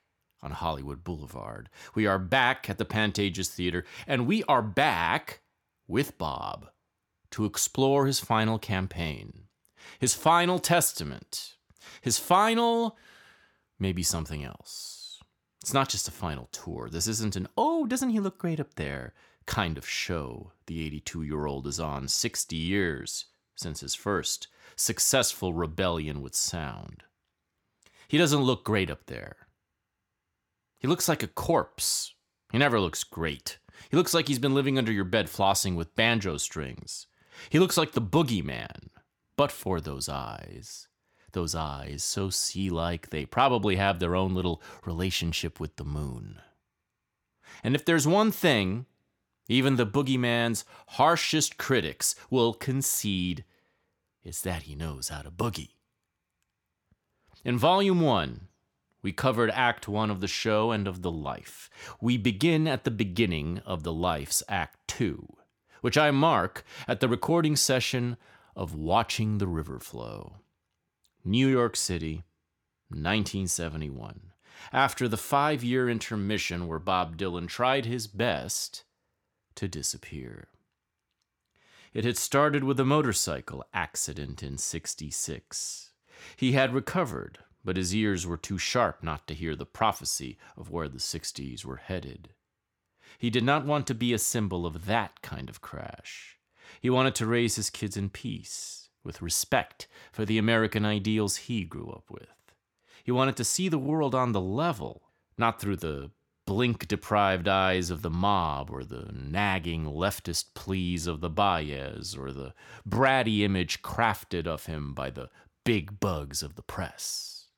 on Hollywood Boulevard. We are back at the Pantages Theater. And we are back with Bob. To explore his final campaign, his final testament, his final. maybe something else. It's not just a final tour. This isn't an, oh, doesn't he look great up there? kind of show the 82 year old is on 60 years since his first successful rebellion with sound. He doesn't look great up there. He looks like a corpse. He never looks great. He looks like he's been living under your bed, flossing with banjo strings. He looks like the boogeyman, but for those eyes, those eyes so sea like they probably have their own little relationship with the moon. And if there's one thing, even the boogeyman's harshest critics will concede is that he knows how to boogie. In volume one, we covered act one of the show and of the life. We begin at the beginning of the life's act two. Which I mark at the recording session of Watching the River Flow. New York City, 1971, after the five year intermission where Bob Dylan tried his best to disappear. It had started with a motorcycle accident in '66. He had recovered, but his ears were too sharp not to hear the prophecy of where the '60s were headed. He did not want to be a symbol of that kind of crash. He wanted to raise his kids in peace, with respect for the American ideals he grew up with. He wanted to see the world on the level, not through the blink deprived eyes of the mob, or the nagging leftist pleas of the Baez, or the bratty image crafted of him by the big bugs of the press.